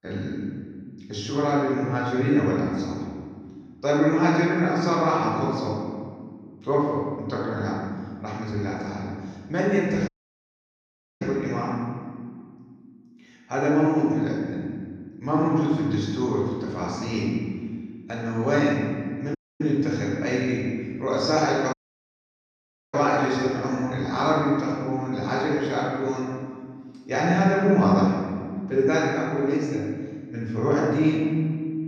الشورى للمهاجرين والانصار. طيب المهاجرين والانصار راحوا خلصوا توفوا انتقلوا الى رحمه الله تعالى. من ينتخب الامام؟ هذا ما موجود عندنا. ما موجود في الدستور في التفاصيل انه وين؟ من ينتخب؟ اي رؤساء القبائل يجتمعون، العرب ينتخبون، العجم يشاركون. يعني هذا مو واضح. فلذلك اقول ليس من فروع الدين